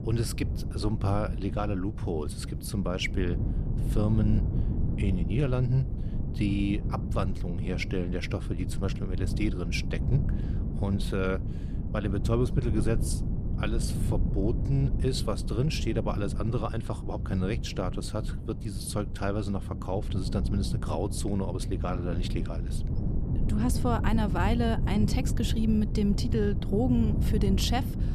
Und es gibt so ein paar legale Loopholes. Es gibt zum Beispiel Firmen in den Niederlanden. Die Abwandlung herstellen der Stoffe, die zum Beispiel im LSD drin stecken. Und äh, weil im Betäubungsmittelgesetz alles verboten ist, was drin steht, aber alles andere einfach überhaupt keinen Rechtsstatus hat, wird dieses Zeug teilweise noch verkauft. Das ist dann zumindest eine Grauzone, ob es legal oder nicht legal ist. Du hast vor einer Weile einen Text geschrieben mit dem Titel Drogen für den Chef,